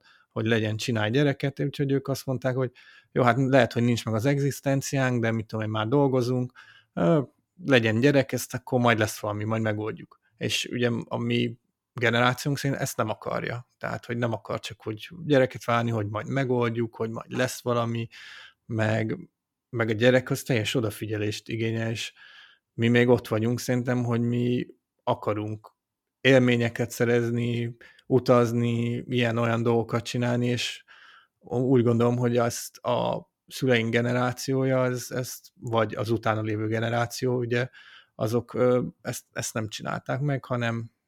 hogy legyen csinálj gyereket, úgyhogy ők azt mondták, hogy jó, hát lehet, hogy nincs meg az egzisztenciánk, de mit tudom én, már dolgozunk, legyen gyerek ezt, akkor majd lesz valami, majd megoldjuk. És ugye a mi generációnk szerint ezt nem akarja. Tehát, hogy nem akar csak, hogy gyereket válni, hogy majd megoldjuk, hogy majd lesz valami, meg, meg a gyerekhez teljes odafigyelést igényel, és mi még ott vagyunk szerintem, hogy mi akarunk élményeket szerezni, utazni, ilyen-olyan dolgokat csinálni, és úgy gondolom, hogy azt a szüleink generációja, az, ezt, vagy az utána lévő generáció, ugye, azok ezt, ezt, nem csinálták meg, hanem